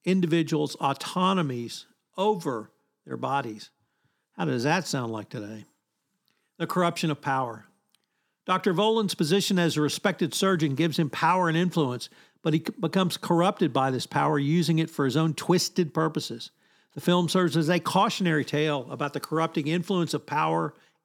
individuals' autonomies over their bodies. how does that sound like today? the corruption of power. dr. voland's position as a respected surgeon gives him power and influence, but he becomes corrupted by this power, using it for his own twisted purposes. The film serves as a cautionary tale about the corrupting influence of power